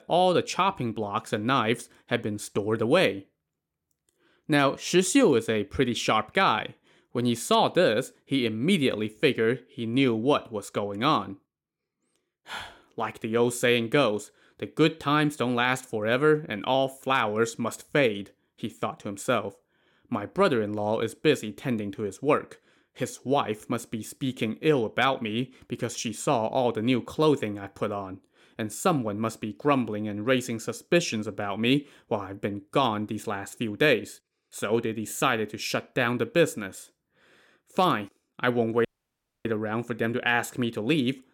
all the chopping blocks and knives had been stored away. Now, Shi Xiu is a pretty sharp guy. When he saw this, he immediately figured he knew what was going on. like the old saying goes, the good times don't last forever and all flowers must fade. He thought to himself. My brother in law is busy tending to his work. His wife must be speaking ill about me because she saw all the new clothing I put on. And someone must be grumbling and raising suspicions about me while I've been gone these last few days. So they decided to shut down the business. Fine, I won't wait around for them to ask me to leave.